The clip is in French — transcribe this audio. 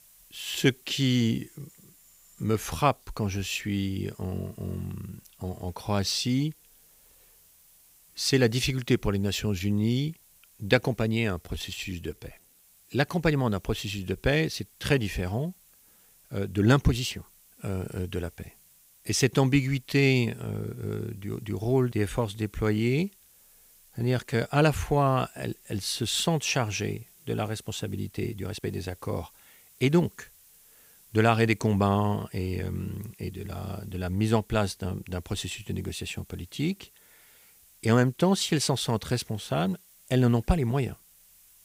Ce qui me frappe quand je suis en, en, en, en Croatie, c'est la difficulté pour les Nations Unies d'accompagner un processus de paix. L'accompagnement d'un processus de paix, c'est très différent de l'imposition de la paix. Et cette ambiguïté du rôle des forces déployées, c'est-à-dire qu'à la fois, elles se sentent chargées de la responsabilité, du respect des accords, et donc de l'arrêt des combats et de la mise en place d'un processus de négociation politique, et en même temps, si elles s'en sentent responsables, elles n'en ont pas les moyens.